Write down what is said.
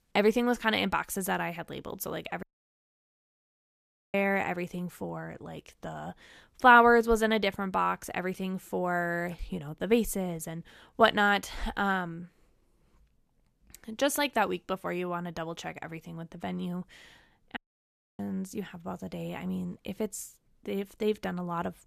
everything was kinda in boxes that I had labeled. So like everything there, everything for like the flowers was in a different box. Everything for, you know, the vases and whatnot. Um just like that week before you want to double check everything with the venue ask questions you have about the day i mean if it's if they've done a lot of